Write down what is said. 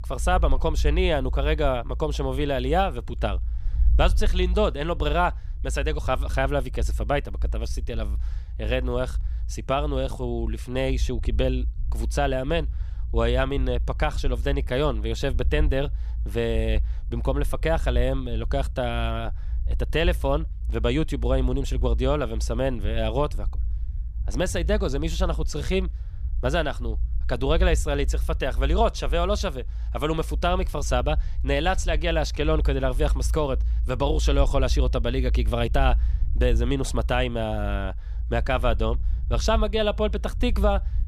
כפר סבא, מקום שני, אנו כרגע מקום שמוביל לעלייה, ופוטר. ואז הוא צריך לנדוד, אין לו ברירה. מסיידגו חייב, חייב להביא כסף הביתה. בכתבה שעשיתי עליו הרדנו איך סיפרנו, איך הוא, לפני שהוא קיבל קבוצה לאמן, הוא היה מין פקח של עובדי ניקיון, ויושב בטנדר, ובמקום לפקח עליהם, לוקח את, ה, את הטלפון, וביוטיוב רואה אימונים של גוורדיולה, ומסמן, והערות והכול. אז מסיידגו זה מישהו שאנחנו צריכים... מה זה אנחנו? הכדורגל הישראלי צריך לפתח ולראות, שווה או לא שווה. אבל הוא מפוטר מכפר סבא, נאלץ להגיע לאשקלון כדי להרוויח משכורת, וברור שלא יכול להשאיר אותה בליגה, כי היא כבר הייתה באיזה מינוס 200 מה... מהקו האדום. ועכשיו מגיע לפועל פתח תקווה,